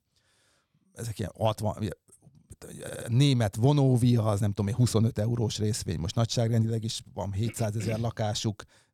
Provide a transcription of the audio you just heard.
Ezek ilyen 60, német vonóvia, az nem tudom én, 25 eurós részvény, most nagyságrendileg is van 700 ezer lakásuk